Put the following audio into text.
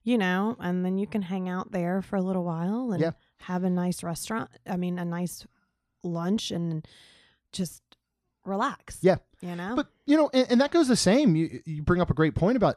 You know, and then you can hang out there for a little while and yeah. have a nice restaurant. I mean, a nice lunch and just relax. Yeah. You know? But you know, and, and that goes the same. You you bring up a great point